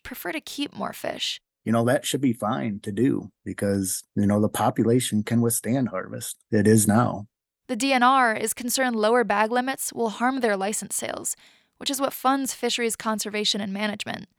prefer to keep more fish. You know, that should be fine to do because, you know, the population can withstand harvest. It is now. The DNR is concerned lower bag limits will harm their license sales, which is what funds fisheries conservation and management.